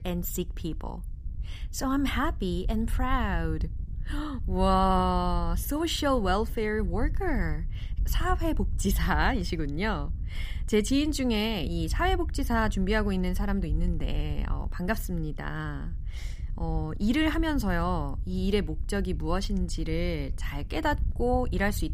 and sick people. So I'm happy and proud. 와, social welfare worker. 사회복지사이시군요. 제 지인 중에 이 사회복지사 준비하고 있는 사람도 있는데, 어, 반갑습니다. 어 일을 하면서요. 이 일의 목적이 무엇인지를 잘 깨닫고 일할 수